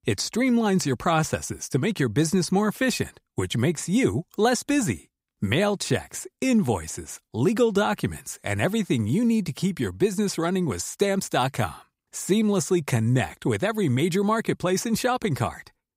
It streamlines your processes to make your business more efficient, which makes you less busy. Mail checks, invoices, legal documents, and everything you need to keep your business running with Stamps.com seamlessly connect with every major marketplace and shopping cart.